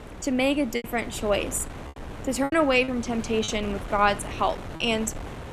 to make a different choice, to turn away from temptation with God's help. And